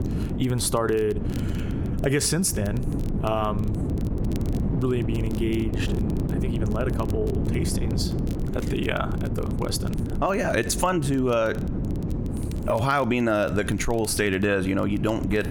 even started. I guess since then. Um really being engaged and I think even led a couple tastings at the uh at the West End. Oh yeah, it's fun to uh Ohio being uh the control state it is, you know, you don't get